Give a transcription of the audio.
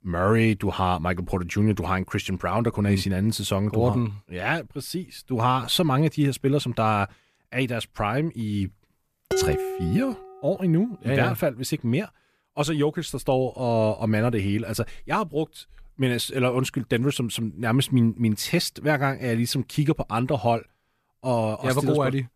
Murray, du har Michael Porter Jr., du har en Christian Brown, der kunne have mm. i sin anden sæson. Du har, ja, præcis. Du har så mange af de her spillere, som der er i deres prime i 3-4 år endnu. I ja, hvert fald, ja. hvis ikke mere. Og så Jokic, der står og, og mander det hele. Altså, jeg har brugt, eller undskyld, Denver, som, som nærmest min, min test hver gang, jeg ligesom kigger på andre hold. Og ja, hvor gode, gode er de?